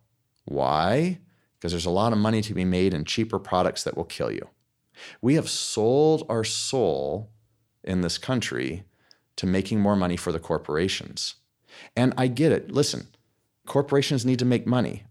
Why? Because there's a lot of money to be made in cheaper products that will kill you. We have sold our soul in this country to making more money for the corporations. And I get it. Listen, corporations need to make money.